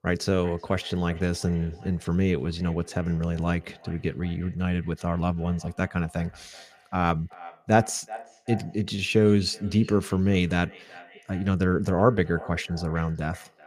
right so a question like this and and for me it was you know what's heaven really like do we get reunited with our loved ones like that kind of thing um that's it it just shows deeper for me that uh, you know there there are bigger questions around death